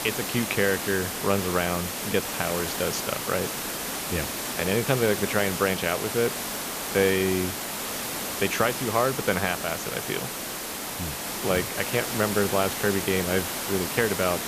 it's a cute character, runs around, gets powers, does stuff, right? Yeah. And anytime they like to try and branch out with it, they they try too hard, but then half-ass it. I feel mm-hmm. like I can't remember the last Kirby game I've really cared about